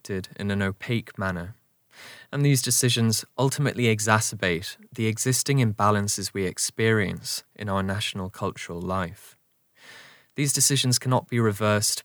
in an opaque manner, and these decisions ultimately exacerbate the existing imbalances we experience in our national cultural life. These decisions cannot be reversed,